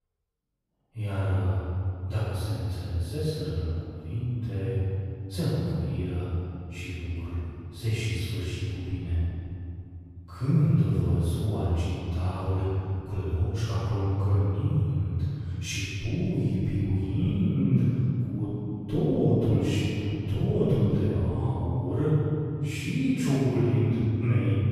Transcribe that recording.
Iar dacă se înțeleseseră la cuvinte, se învoiră și lucrul se și sfârși cu bine. Când văzu argintarul cloșca cloncănind și puii piuind cu totul și cu totul de aur și ciugulind mei